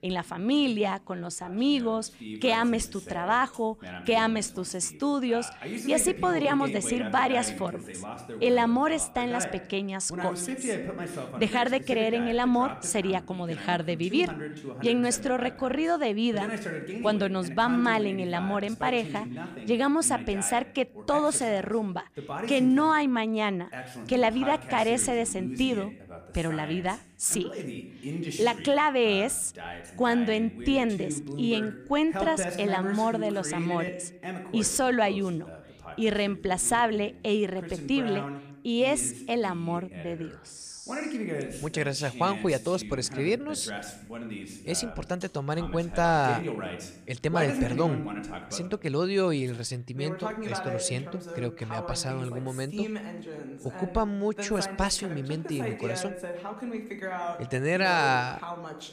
en la familia, con los amigos, que ames tu trabajo, que ames tus estudios, y así podríamos decir varias formas. El amor está en las pequeñas cosas. Dejar de creer en el amor sería como dejar de vivir. Y en nuestro recorrido de vida, cuando nos va mal en el amor en pareja, Llegamos a pensar que todo se derrumba, que no hay mañana, que la vida carece de sentido, pero la vida sigue. La clave es cuando entiendes y encuentras el amor de los amores. Y solo hay uno, irreemplazable e irrepetible, y es el amor de Dios. Muchas gracias a Juanjo y a todos por escribirnos. Es importante tomar en cuenta el tema del perdón. Siento que el odio y el resentimiento, esto lo siento, creo que me ha pasado en algún momento, ocupa mucho espacio en mi mente y en mi corazón. El tener a,